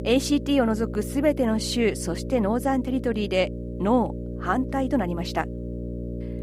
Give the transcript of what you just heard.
ACT を除く全ての州、そしてノーザンテリトリーで、ノー、反対となりました。